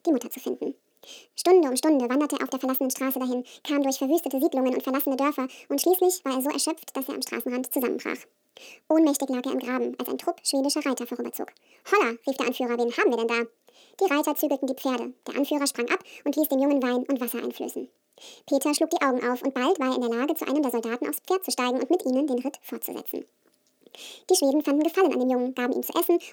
die Mutter zu finden. Stunde um Stunde wanderte er auf der verlassenen Straße dahin, kam durch verwüstete Siedlungen und verlassene Dörfer und schließlich war er so erschöpft, dass er am Straßenrand zusammenbrach. Ohnmächtig lag er im Graben, als ein Trupp schwedischer Reiter vorüberzog. Holla! rief der Anführer, wen haben wir denn da? Die Reiter zügelten die Pferde. Der Anführer sprang ab und ließ dem Jungen Wein und Wasser einflößen. Peter schlug die Augen auf, und bald war er in der Lage, zu einem der Soldaten aufs Pferd zu steigen und mit ihnen den Ritt fortzusetzen. Die Schweden fanden Gefallen an dem Jungen, gaben ihm zu essen